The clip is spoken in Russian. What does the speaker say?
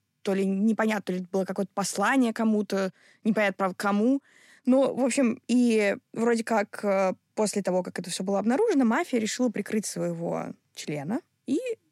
то ли непонятно, то ли было какое-то послание кому-то, непонятно, правда, кому. Ну, в общем, и вроде как... После того, как это все было обнаружено, мафия решила прикрыть своего члена и